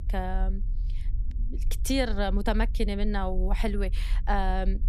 آه كتير متمكنة منها وحلوة آه